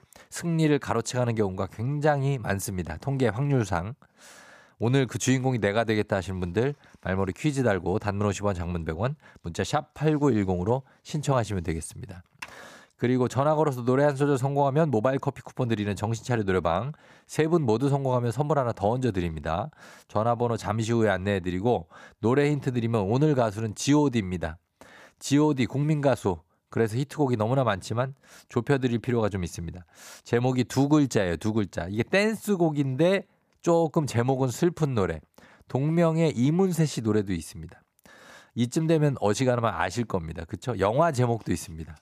승리를 가로채가는 경우가 굉장히 많습니다. 통계 확률상. 오늘 그 주인공이 내가 되겠다 하신 분들, 말머리 퀴즈 달고 단문 50원, 장문 100원, 문자 샵 8910으로 신청하시면 되겠습니다. 그리고 전화 걸어서 노래 한 소절 성공하면 모바일 커피 쿠폰 드리는 정신차려 노래방. 세분 모두 성공하면 선물 하나 더 얹어 드립니다. 전화번호 잠시 후에 안내해 드리고, 노래 힌트 드리면 오늘 가수는 GOD입니다. god 국민가수 그래서 히트곡이 너무나 많지만 좁혀드릴 필요가 좀 있습니다 제목이 두글자예요두 글자 이게 댄스곡인데 조금 제목은 슬픈 노래 동명의 이문세씨 노래도 있습니다 이쯤 되면 어지간하면 아실겁니다 그쵸 영화 제목도 있습니다